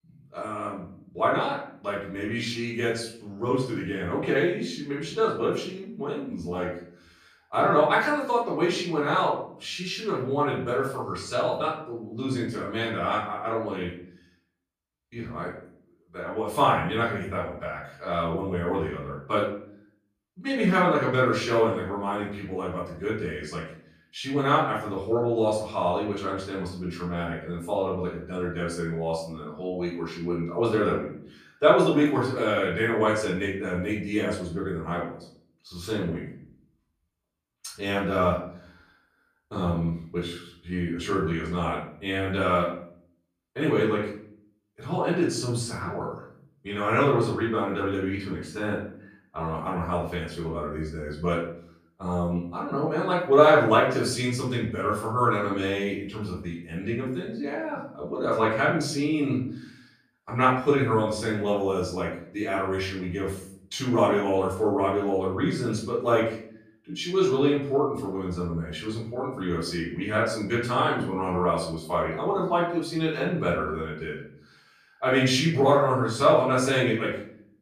Um, Why not? Like maybe she gets roasted again. Okay, she maybe she does. What if she wins? Like I don't know. I kind of thought the way she went out, she should have wanted better for herself, not losing to Amanda. I, I don't really, you know. I fine. You're not gonna get that one back uh, one way or the other. But maybe having like a better showing, like reminding people like about the good days, like she went out after the horrible loss to holly which i understand must have been traumatic and then followed up with like another devastating loss and then a whole week where she wouldn't i was there that week that was the week where uh, dana white said nate, uh, nate diaz was bigger than i was so same week and uh, um, which he assuredly is not and uh, anyway like it all ended so sour you know i know there was a rebound in wwe to an extent i don't know i don't know how the fans feel about her these days but um, I don't know, man. Like, would I have liked to have seen something better for her in MMA in terms of the ending of things? Yeah, I would have. Like, having seen, I'm not putting her on the same level as like the adoration we give to Robbie Lawler for Robbie Lawler reasons, but like, dude, she was really important for women's MMA. She was important for UFC. We had some good times when Ronda Rousey was fighting. I would have liked to have seen it end better than it did. I mean, she brought it on herself. I'm not saying it like,